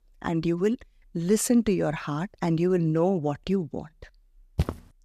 you will listen to your heart and you will know what you want.